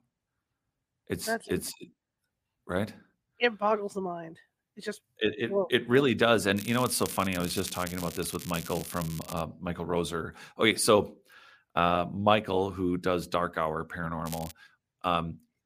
It's, it's, right? It boggles the mind. It, just, it, it, it really does, and you know what's so funny? I was just talking about this with Michael from uh, Michael Roser. Okay, so uh, Michael, who does Dark Hour Paranormal, um,